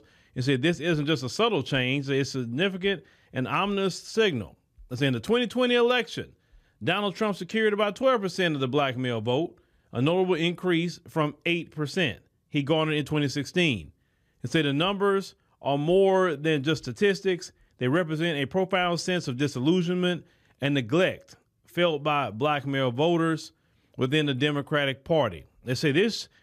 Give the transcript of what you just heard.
And said this isn't just a subtle change; it's a significant and ominous signal. Let's say in the 2020 election, Donald Trump secured about 12% of the black male vote, a notable increase from 8% he garnered in 2016. They say the numbers are more than just statistics. They represent a profound sense of disillusionment and neglect felt by black male voters within the Democratic Party. They say this